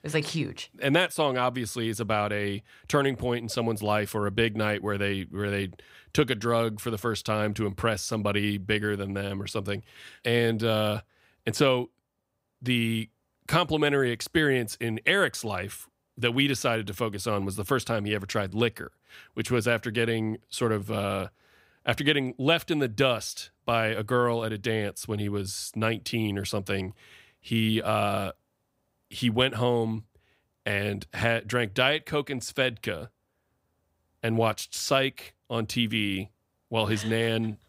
was like huge. And that song obviously is about a turning point in someone's life or a big night where they where they took a drug for the first time to impress somebody bigger than them or something. and uh, And so the. Complimentary experience in Eric's life that we decided to focus on was the first time he ever tried liquor, which was after getting sort of uh, after getting left in the dust by a girl at a dance when he was nineteen or something he uh, he went home and had drank diet Coke and Svedka and watched psych on TV while his nan